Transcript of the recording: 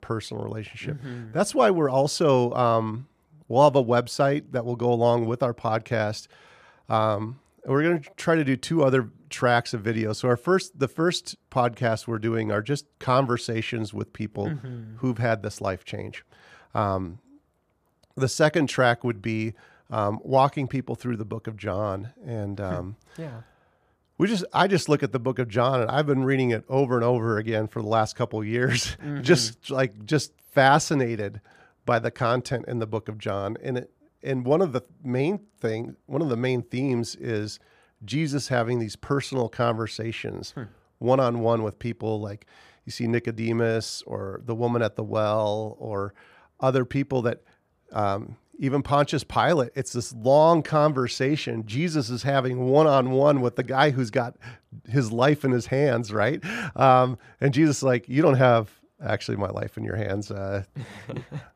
personal relationship. Mm-hmm. That's why we're also, um, we'll have a website that will go along with our podcast. Um, we're going to try to do two other tracks of video. So, our first, the first podcast we're doing are just conversations with people mm-hmm. who've had this life change. Um, the second track would be um, walking people through the book of John. And um, yeah. yeah we just i just look at the book of john and i've been reading it over and over again for the last couple of years mm-hmm. just like just fascinated by the content in the book of john and it and one of the main thing one of the main themes is jesus having these personal conversations hmm. one-on-one with people like you see nicodemus or the woman at the well or other people that um, even Pontius Pilate, it's this long conversation Jesus is having one on one with the guy who's got his life in his hands, right? Um, and Jesus is like, You don't have actually my life in your hands. Uh, yeah,